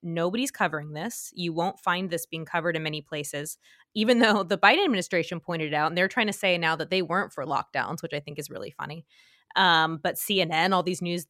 nobody's covering this you won't find this being covered in many places even though the biden administration pointed it out and they're trying to say now that they weren't for lockdowns which i think is really funny um, but cnn all these news